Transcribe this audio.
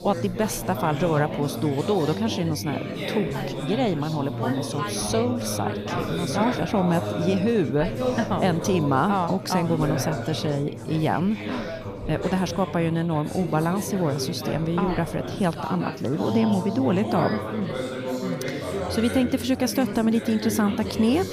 Och att i bästa fall röra på oss då och då, då kanske det är någon sån här tokgrej man håller på med som soulcycling. Man cyklar ja. som ett jehu en timma ja. och sen ja. går man och sätter sig igen. Ja. Och det här skapar ju en enorm obalans i våra system. Vi är ja. gjorda för ett helt annat liv och det mår vi dåligt av. Mm. Mm. Så vi tänkte försöka stötta med lite intressanta